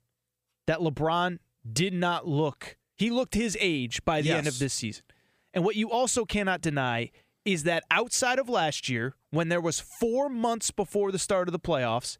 That LeBron did not look. He looked his age by the yes. end of this season. And what you also cannot deny is that outside of last year when there was 4 months before the start of the playoffs,